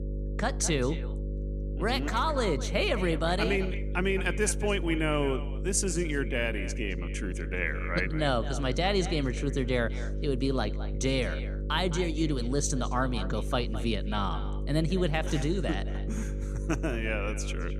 Cut to we mm-hmm. college. Hey everybody. I mean I mean, at this point we know this isn't your daddy's game of truth or dare, right? no, because my daddy's game of truth or dare, it would be like, dare. I dare you to enlist in the army and go fight in Vietnam. And then he would have to do that. yeah, that's true.